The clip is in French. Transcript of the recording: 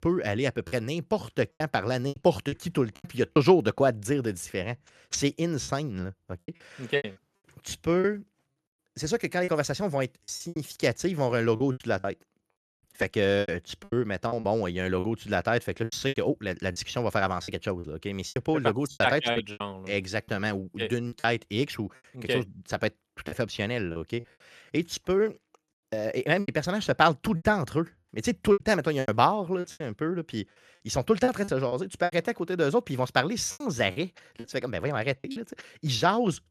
aller à peu près n'importe quand par là n'importe qui tout le temps, puis il y a toujours de quoi te dire de différent. C'est insane, là. OK. okay. Tu peux. C'est ça que quand les conversations vont être significatives, ils vont un logo au-dessus de la tête. Fait que tu peux, mettons, bon, il y a un logo au-dessus de la tête, fait que là, tu sais que, oh, la, la discussion va faire avancer quelque chose. là, OK? Mais s'il n'y a pas c'est le fait, logo au-dessus de tête. Tu peux... genre, là. Exactement. Ou okay. d'une quête X ou quelque okay. chose, ça peut être tout à fait optionnel, là, OK? Et tu peux. Et même les personnages se parlent tout le temps entre eux. Mais tu sais, tout le temps, il y a un bar, là, un peu, puis ils sont tout le temps en train de se jaser. Tu peux arrêter à côté d'eux autres, puis ils vont se parler sans arrêt. Là, tu fais comme, ben voyons, arrêtez. Là, ils jasent